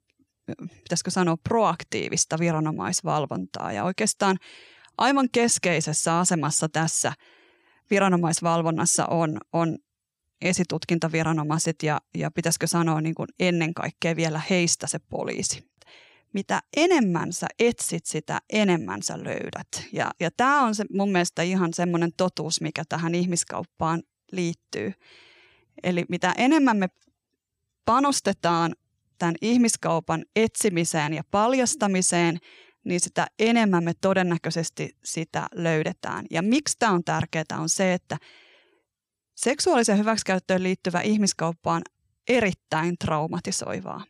pitäisikö sanoa proaktiivista viranomaisvalvontaa. Ja oikeastaan aivan keskeisessä asemassa tässä viranomaisvalvonnassa on, on esitutkintaviranomaiset ja, ja pitäisikö sanoa niin ennen kaikkea vielä heistä se poliisi. Mitä enemmän sä etsit, sitä enemmän sä löydät. Ja, ja tämä on se, mun mielestä ihan semmoinen totuus, mikä tähän ihmiskauppaan... Liittyy, Eli mitä enemmän me panostetaan tämän ihmiskaupan etsimiseen ja paljastamiseen, niin sitä enemmän me todennäköisesti sitä löydetään. Ja miksi tämä on tärkeää, on se, että seksuaalisen hyväksikäyttöön liittyvä ihmiskauppa on erittäin traumatisoivaa.